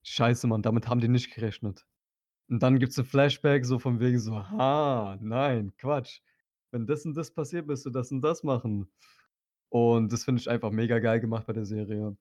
Scheiße, man, damit haben die nicht gerechnet. Und dann gibt es ein Flashback so von wegen so, ha, nein, Quatsch, wenn das und das passiert, müsst du das und das machen. Und das finde ich einfach mega geil gemacht bei der Serie.